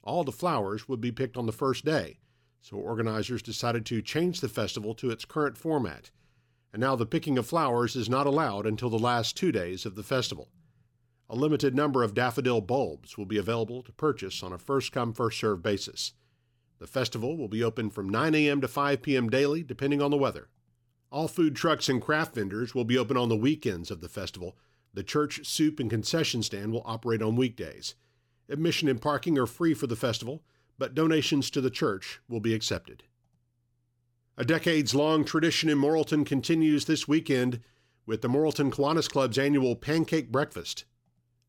all the flowers would be picked on the first day, so organizers decided to change the festival to its current format. And now the picking of flowers is not allowed until the last two days of the festival. A limited number of daffodil bulbs will be available to purchase on a first-come, first-served basis. The festival will be open from 9 a.m. to 5 p.m. daily, depending on the weather. All food trucks and craft vendors will be open on the weekends of the festival. The church soup and concession stand will operate on weekdays. Admission and parking are free for the festival, but donations to the church will be accepted. A decades long tradition in Morrilton continues this weekend with the Morrillton Kiwanis Club's annual Pancake Breakfast.